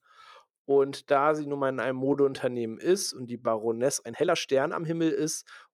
Und da sie nun mal in einem Modeunternehmen ist und die Baroness ein heller Stern am Himmel ist